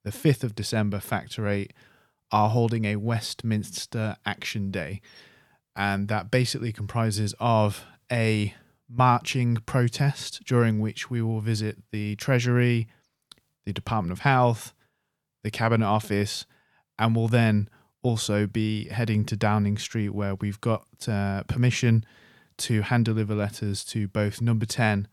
the fifth of December, Factor Eight are holding a Westminster Action Day, and that basically comprises of a marching protest during which we will visit the treasury the department of health the cabinet office and we'll then also be heading to downing street where we've got uh, permission to hand deliver letters to both number 10